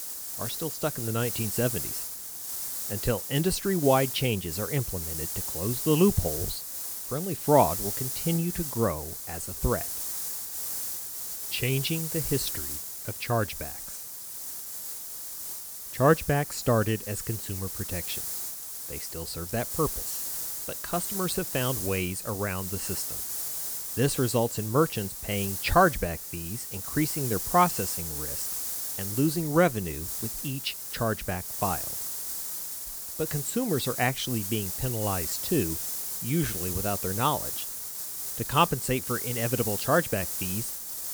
are still stuck in the 1970s. Until industry wide changes are implemented to close the loopholes, friendly fraud will continue to grow as a threat. Changing the History of Chargebacks Chargebacks started as consumer protection. They still serve that purpose, but customers have found ways around the system. This results in merchants paying chargeback fees, increasing their processing risks, and losing revenue with each chargeback filed. But consumers are actually being penalized too, usually without their knowledge. To compensate for inevitable chargeback fees,